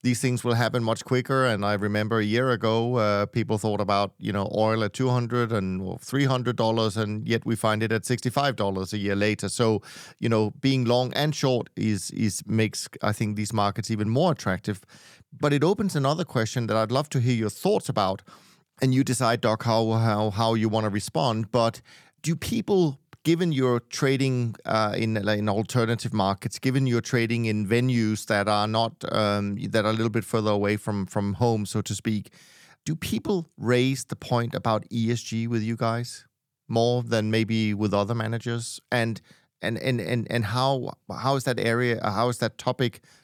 These things will happen much quicker, and I remember a year ago, uh, people thought about, you know, oil at $200 and well, $300, and yet we find it at $65 a year later. So, you know, being long and short is is makes, I think, these markets even more attractive. But it opens another question that I'd love to hear your thoughts about, and you decide, Doc, how, how, how you want to respond. But do people... Given you're trading uh, in like, in alternative markets, given you're trading in venues that are not um, that are a little bit further away from from home, so to speak, do people raise the point about ESG with you guys more than maybe with other managers? And, and and and and how how is that area? How is that topic